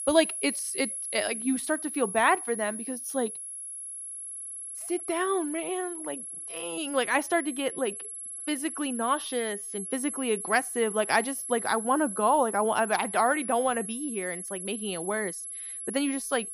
but like it's it, it like you start to feel bad for them because it's like sit down man like dang like i start to get like physically nauseous and physically aggressive like i just like i want to go like i want i already don't want to be here and it's like making it worse but then you're just like